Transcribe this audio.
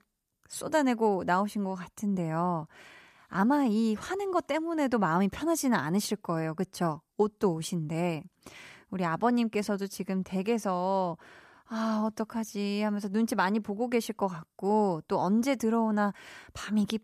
쏟아내고 나오신 것 같은데요. 아마 이 화낸 것 때문에도 마음이 편하지는 않으실 거예요. 그쵸? 옷도 오신데 우리 아버님께서도 지금 댁에서 아 어떡하지 하면서 눈치 많이 보고 계실 것 같고 또 언제 들어오나 밤이